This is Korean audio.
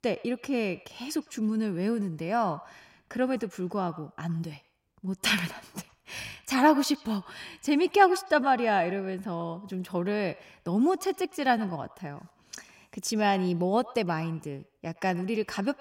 이렇게 계속 주문을 외우는데요. 그럼에도 불구하고 안돼 못하면 안 돼. 잘하고 싶어 재밌게 하고 싶단 말이야 이러면서 좀 저를 너무 채찍질하는 것 같아요 그치만 이뭐 어때 마인드 약간 우리를